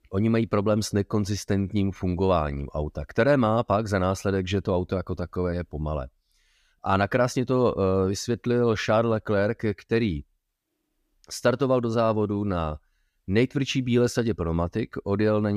oni mají problém s nekonzistentním fungováním auta, které má pak za následek, že to auto jako takové je pomalé. A nakrásně to vysvětlil Charles Leclerc, který startoval do závodu na nejtvrdší bílé sadě pneumatik, odjel na